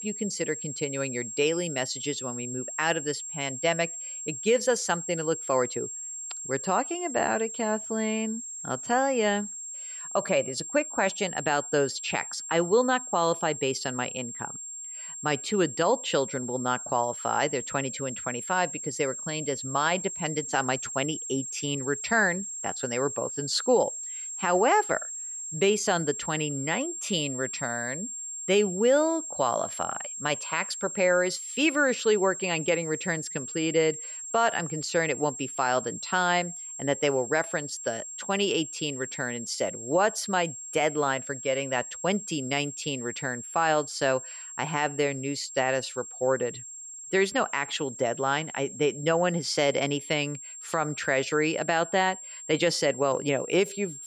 you consider continuing your daily messages when we move out of this pandemic. It gives us something to look forward to. We're talking about it, Kathleen. I'll tell you. Okay, there's a quick question about those checks. I will not qualify based on my income. My two adult children will not qualify. They're 22 and 25 because they were claimed as my dependents on my 2018 return. That's when they were both in school. However, based on the 2019 return, they will qualify. My tax preparer is feverishly working on getting returns completed, but I'm concerned it won't be filed in time and that they will reference the 2018 return instead. What's my deadline for getting that 2019 return filed so I have their new status reported? there's no actual deadline I, they, no one has said anything from treasury about that they just said well you know if you've